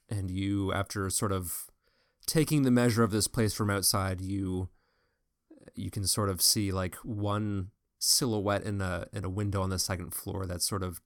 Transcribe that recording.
And you, after sort of taking the measure of this place from outside, you you can sort of see like one silhouette in a, in a window on the second floor that's sort of